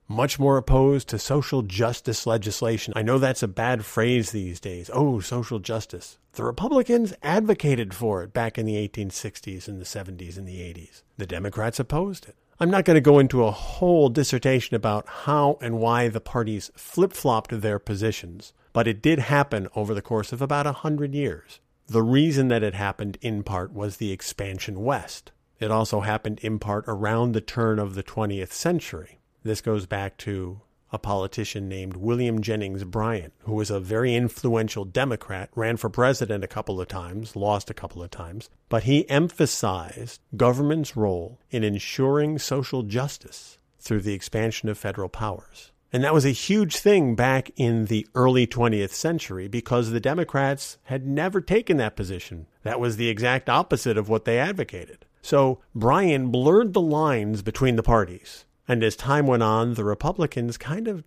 much more opposed to social justice legislation. I know that's a bad phrase these days. Oh, social justice. The Republicans advocated for it back in the 1860s and the 70s and the 80s. The Democrats opposed it. I'm not going to go into a whole dissertation about how and why the parties flip flopped their positions, but it did happen over the course of about a hundred years. The reason that it happened in part was the expansion west. It also happened in part around the turn of the 20th century. This goes back to a politician named William Jennings Bryan, who was a very influential democrat, ran for president a couple of times, lost a couple of times, but he emphasized government's role in ensuring social justice through the expansion of federal powers. And that was a huge thing back in the early 20th century because the democrats had never taken that position. That was the exact opposite of what they advocated. So, Bryan blurred the lines between the parties. And as time went on, the Republicans kind of